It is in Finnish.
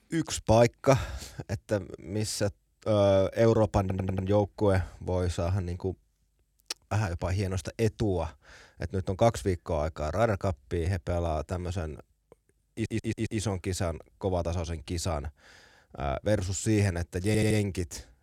yksi paikka, että missä Euroopan joukkue voi saada niin kuin vähän jopa hienosta etua. Että nyt on kaksi viikkoa aikaa Ryder Cupiin, he pelaa tämmöisen ison kisan, kovatasoisen kisan, versus siihen, että Jenkit